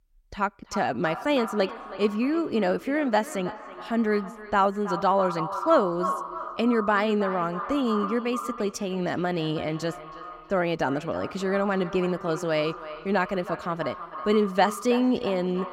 talk to my clients i'm like if you you know if you're investing hundreds thousands of dollars in clothes and you're buying the wrong thing you're basically taking that money and just throwing it down the toilet because you're going to wind up giving the clothes away you're not going to feel confident but investing in